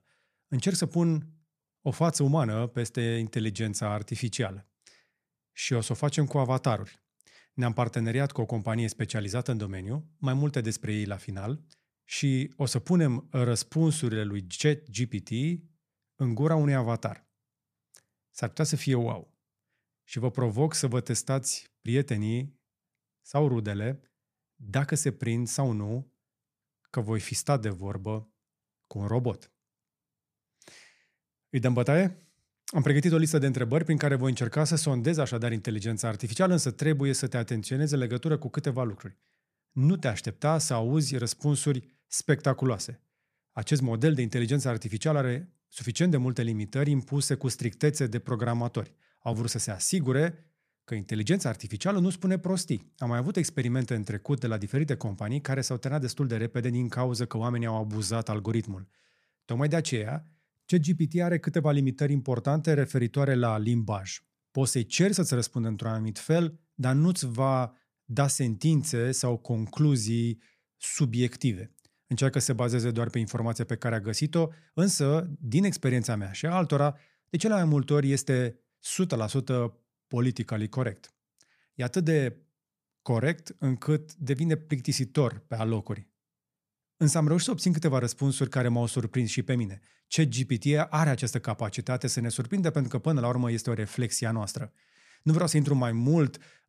Încerc să pun o față umană peste inteligența artificială. Și o să o facem cu avataruri. Ne-am parteneriat cu o companie specializată în domeniu, mai multe despre ei la final, și o să punem răspunsurile lui ChatGPT în gura unui avatar. S-ar putea să fie wow. Și vă provoc să vă testați prietenii sau rudele, dacă se prind sau nu că voi fi stat de vorbă cu un robot. Îi dăm bătaie? Am pregătit o listă de întrebări prin care voi încerca să sondez așadar inteligența artificială, însă trebuie să te atenționezi în legătură cu câteva lucruri. Nu te aștepta să auzi răspunsuri spectaculoase. Acest model de inteligență artificială are suficient de multe limitări impuse cu strictețe de programatori. Au vrut să se asigure că inteligența artificială nu spune prostii. Am mai avut experimente în trecut de la diferite companii care s-au tănat destul de repede din cauza că oamenii au abuzat algoritmul. Tocmai de aceea, CGPT are câteva limitări importante referitoare la limbaj. Poți să-i ceri să-ți răspundă într-un anumit fel, dar nu-ți va da sentințe sau concluzii subiective. Încearcă să se bazeze doar pe informația pe care a găsit-o, însă, din experiența mea și altora, de cele mai multe ori este 100% Politically lui corect. E atât de corect încât devine plictisitor pe alocuri. Al Însă am reușit să obțin câteva răspunsuri care m-au surprins și pe mine. Ce GPT are această capacitate să ne surprinde pentru că până la urmă este o reflexie a noastră. Nu vreau să intru mai mult